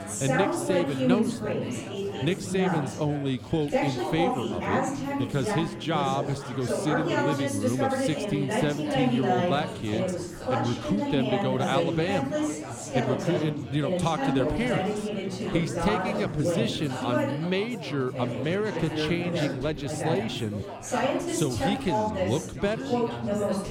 And Nick Sabin knows that. Nick Sabin's only quote, in favor of it because his job is to go sit in the living room of 16, seventeen year old black kids and recruit them to go to Alabama and recruit and you know, talk to their parents. He's taking a position on major America changing legislation so he can look better,